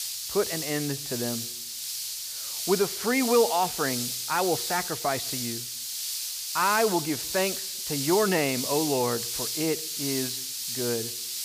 put an end to them with a free will offering i will sacrifice to you i will give thanks to your name o lord for it is good